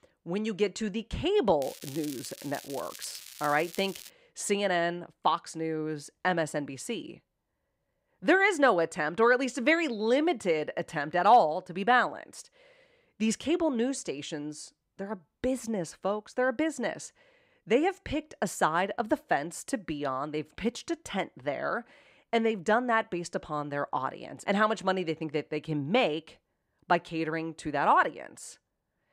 When you get to the cable news networks, all right, think. CNN, Fox News, MSNBC. There is no attempt, or at least a very limited attempt at all, to be balanced. These cable news stations, they're a business, folks. They're a business. They have picked a side of the fence to be on. They've pitched a tent there, and they've done that based upon their audience and how much money they think that they can make by catering to that audience.